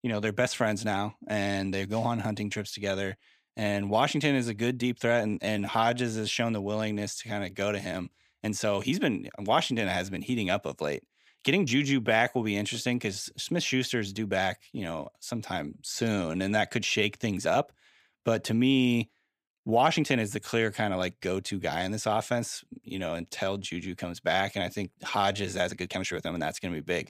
you know they're best friends now, and they go on hunting trips together. And Washington is a good deep threat, and, and Hodges has shown the willingness to kind of go to him. And so he's been Washington has been heating up of late. Getting Juju back will be interesting because Smith Schuster is due back, you know, sometime soon, and that could shake things up. But to me. Washington is the clear kind of like go to guy in this offense, you know, until Juju comes back. And I think Hodges has a good chemistry with them, and that's going to be big.